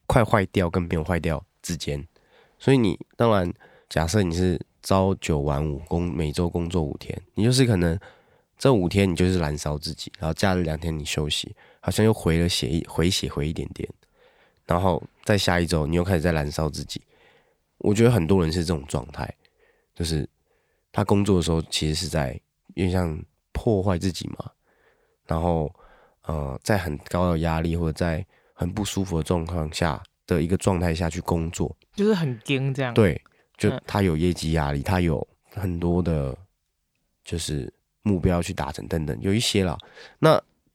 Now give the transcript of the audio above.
快坏掉跟没有坏掉之间。所以你当然假设你是朝九晚五，工每周工作五天，你就是可能这五天你就是燃烧自己，然后加了两天你休息，好像又回了血一回血回一点点，然后在下一周你又开始在燃烧自己。我觉得很多人是这种状态。就是他工作的时候，其实是在因为像破坏自己嘛。然后，呃，在很高的压力或者在很不舒服的状况下的一个状态下去工作，就是很惊，这样。对，就他有业绩压力、嗯，他有很多的，就是目标去达成等等。有一些啦，那